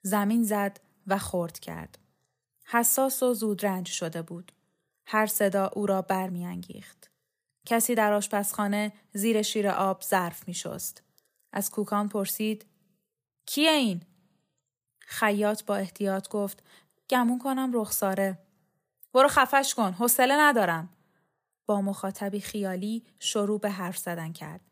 زمین زد و خورد کرد. حساس و زود رنج شده بود. هر صدا او را برمیانگیخت. کسی در آشپزخانه زیر شیر آب ظرف می شست. از کوکان پرسید کیه این؟ خیاط با احتیاط گفت گمون کنم رخساره. برو خفش کن حوصله ندارم. با مخاطبی خیالی شروع به حرف زدن کرد.